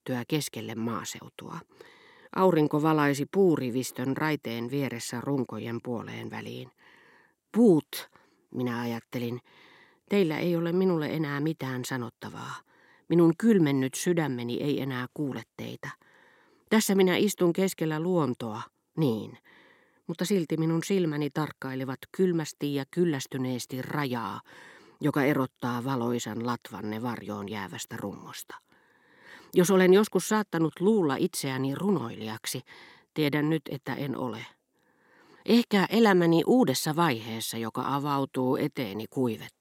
keskelle maaseutua. Aurinko valaisi puurivistön raiteen vieressä runkojen puoleen väliin. Puut! minä ajattelin. Teillä ei ole minulle enää mitään sanottavaa. Minun kylmennyt sydämeni ei enää kuule teitä. Tässä minä istun keskellä luontoa, niin. Mutta silti minun silmäni tarkkailevat kylmästi ja kyllästyneesti rajaa, joka erottaa valoisan latvanne varjoon jäävästä rungosta. Jos olen joskus saattanut luulla itseäni runoilijaksi, tiedän nyt, että en ole. Ehkä elämäni uudessa vaiheessa, joka avautuu eteeni